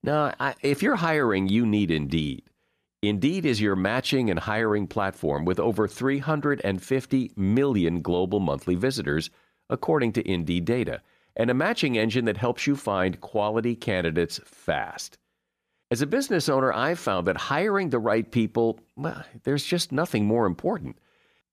Now, I, if you're hiring, you need Indeed. Indeed is your matching and hiring platform with over 350 million global monthly visitors, according to Indeed data, and a matching engine that helps you find quality candidates fast. As a business owner, I've found that hiring the right people, well, there's just nothing more important.